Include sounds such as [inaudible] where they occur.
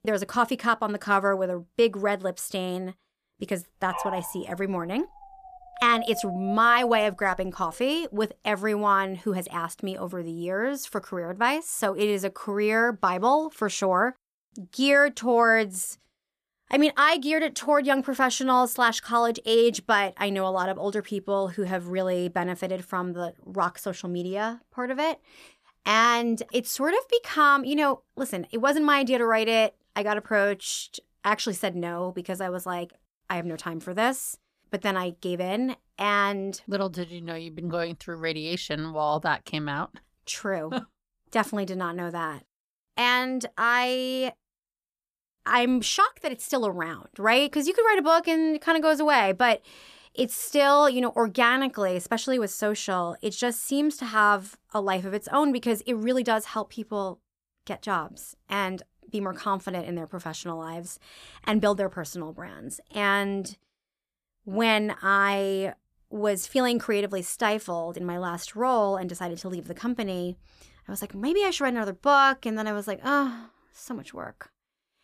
there's a coffee cup on the cover with a big red lip stain because that's what I see every morning. And it's my way of grabbing coffee with everyone who has asked me over the years for career advice. So it is a career Bible for sure, geared towards, I mean, I geared it toward young professionals slash college age, but I know a lot of older people who have really benefited from the rock social media part of it. And it's sort of become, you know, listen, it wasn't my idea to write it. I got approached, I actually said no because I was like, I have no time for this." but then i gave in and little did you know you've been going through radiation while that came out true [laughs] definitely did not know that and i i'm shocked that it's still around right because you could write a book and it kind of goes away but it's still you know organically especially with social it just seems to have a life of its own because it really does help people get jobs and be more confident in their professional lives and build their personal brands and when I was feeling creatively stifled in my last role and decided to leave the company, I was like, maybe I should write another book. And then I was like, oh, so much work.